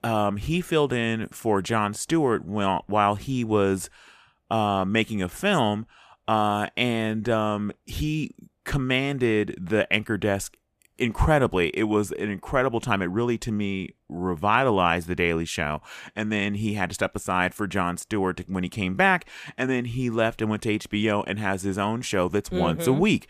um, he filled in for Jon Stewart while, while he was uh, making a film uh, and um, he commanded the anchor desk incredibly. It was an incredible time. It really, to me, revitalize the daily show and then he had to step aside for john stewart to, when he came back and then he left and went to hbo and has his own show that's mm-hmm. once a week